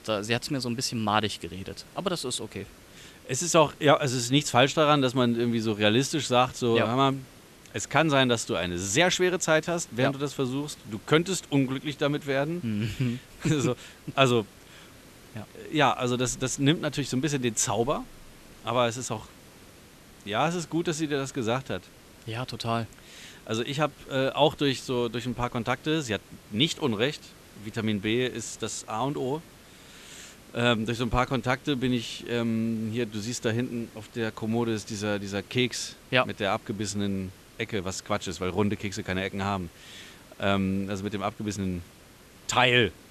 da, sie hat es mir so ein bisschen madig geredet, aber das ist okay. Es ist auch, ja, es ist nichts falsch daran, dass man irgendwie so realistisch sagt: so, ja. Es kann sein, dass du eine sehr schwere Zeit hast, während ja. du das versuchst. Du könntest unglücklich damit werden. also, also, ja, ja also, das, das nimmt natürlich so ein bisschen den Zauber. Aber es ist auch, ja, es ist gut, dass sie dir das gesagt hat. Ja, total. Also, ich habe äh, auch durch so durch ein paar Kontakte, sie hat nicht unrecht. Vitamin B ist das A und O. Ähm, durch so ein paar Kontakte bin ich ähm, hier, du siehst da hinten auf der Kommode ist dieser, dieser Keks ja. mit der abgebissenen. Ecke, was Quatsch ist, weil runde Kekse keine Ecken haben. Ähm, also mit dem abgebissenen Teil.